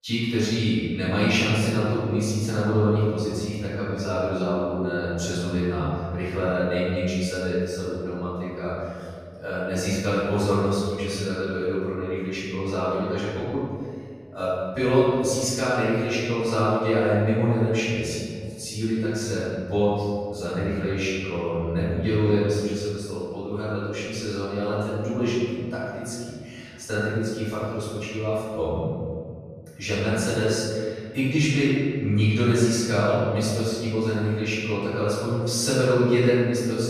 Ti, kteří nemají šanci na to umístit se na budovaných pozicích, tak aby v závěru závodu nepřezuli na rychlé, nejměkčí sadu pneumatik a nezískali pozornost tím, že si takhle dojedou pro nejrychlejší kolo v závodě. Takže pokud pilot získá nejrychlejší kolo v závodě a je mimo nejlepší desítku v cíli, tak se bod za nejrychlejší kolo neuděluje. Myslím, že se to stalo po druhé v letošní sezóně, ale ten důležitý taktický, strategický faktor spočívá v tom, že Mercedes, i když by nikdo nezískal mistrovský bod za nejrychlejší kolo, tak alespoň v seberou jeden